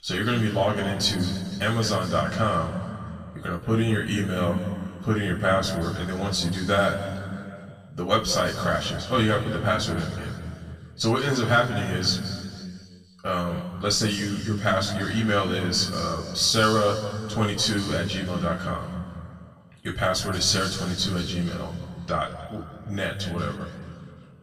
So you're going to be logging into Amazon.com. You're going to put in your email, put in your password. And then once you do that, the website crashes. Oh, you got to put the password in again. So what ends up happening is um, let's say you your pass, your email is uh, sarah22 at gmail.com. Your password is sarah22 at gmail.com. Net or whatever.